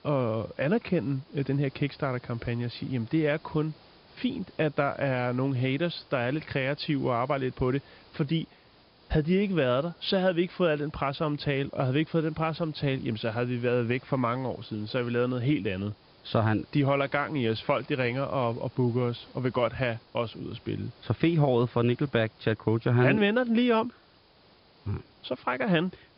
og anerkende øh, den her Kickstarter-kampagne og sige, jamen det er kun fint, at der er nogle haters, der er lidt kreative og arbejder lidt på det, fordi havde de ikke været der, så havde vi ikke fået al den presseomtale, og havde vi ikke fået den presseomtale, jamen så havde vi været væk for mange år siden, så havde vi lavet noget helt andet. Så han, de holder gang i os, folk de ringer og booker os, og vil godt have os ud at spille. Så fehåret for Nickelback, Chad Kroger. Han, han vender den lige om. Ja. Så frækker han.